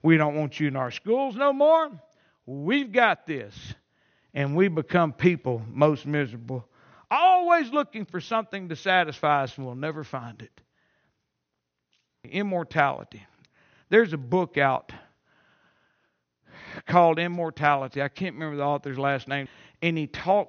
We don't want you in our schools no more. We've got this. And we become people most miserable, always looking for something to satisfy us and we'll never find it. Immortality. There's a book out called Immortality. I can't remember the author's last name. And he